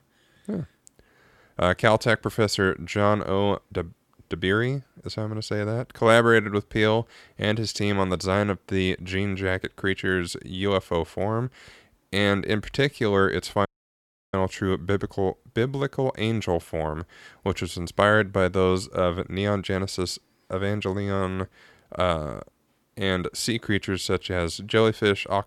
Huh. Uh, caltech professor john o. De- Dabiri is how I'm going to say that collaborated with Peel and his team on the design of the Gene Jacket creature's UFO form, and in particular its final true biblical biblical angel form, which was inspired by those of Neon Genesis Evangelion uh, and sea creatures such as jellyfish,